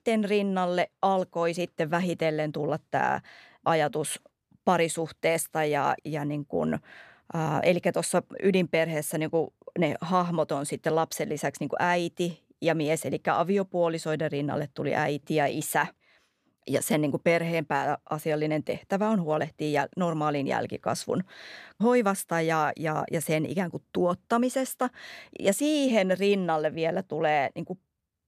rinnalle alkoi sitten vähitellen tulla tämä ajatus parisuhteesta. ja, ja niin kuin, ä, Eli tuossa ydinperheessä niin kuin ne hahmot on sitten lapsen lisäksi niin kuin äiti ja mies, eli aviopuolisoiden rinnalle tuli äiti ja isä. Ja sen niin perheen pääasiallinen tehtävä on huolehtia normaalin jälkikasvun hoivasta ja, ja, ja sen ikään kuin tuottamisesta. Ja siihen rinnalle vielä tulee niin